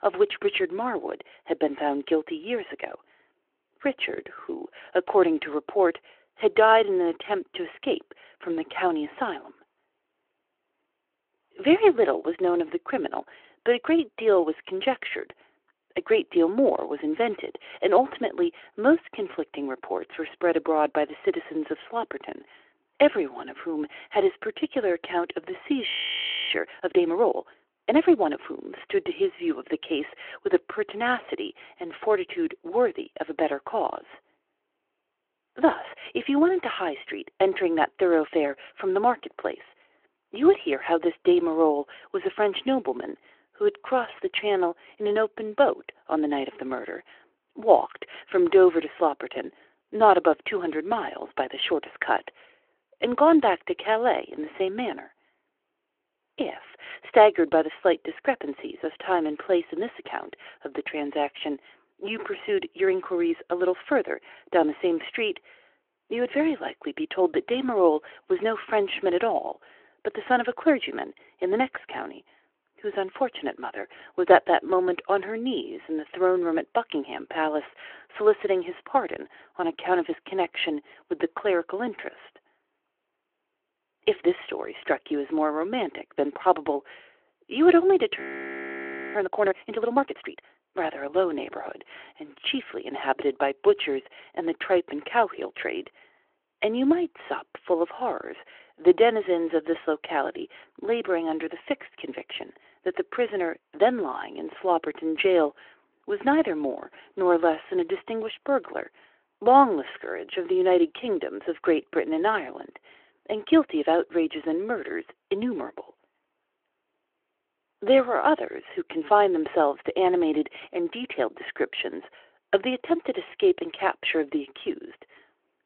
of which Richard Marwood had been found guilty years ago. Richard, who, according to report, had died in an attempt to escape from the county asylum. Very little was known of the criminal, but a great deal was conjectured, a great deal more was invented, and ultimately, most conflicting reports were spread abroad by the citizens of Slopperton. Every one of whom had his particular account of the seizure of de Marolles, and every one of whom stood to his view of the case with a pertinacity and fortitude worthy of a better cause. Thus, if you went into High Street, entering that thoroughfare from the market place, you would hear how this de was a French nobleman who had crossed the Channel in an open boat on the night of the murder, walked from Dover to Slopperton, not above two hundred miles by the shortest cut, and gone back to calais in the same manner if staggered by the slight discrepancies of time and place in this account of the transaction you pursued your inquiries a little further down the same street you would very likely be told that demorol was no frenchman at all but the son of a clergyman in the next county whose unfortunate mother was at that moment on her knees in the throne room at buckingham palace soliciting his pardon on account of his connection with the clerical interest if this story struck you as more romantic than probable, you would only to turn the corner into Little Market Street, rather a low neighbourhood and chiefly inhabited by butchers and the tripe and cowheel trade and You might sup full of horrors the denizens of this locality labouring under the fixed conviction that the prisoner then lying in Slopperton Gaol was neither more nor less than a distinguished burglar, long the scourge of the United Kingdoms of Great Britain and Ireland. And guilty of outrages and murders innumerable. There were others who confined themselves to animated and detailed descriptions of the attempted escape and capture of the accused.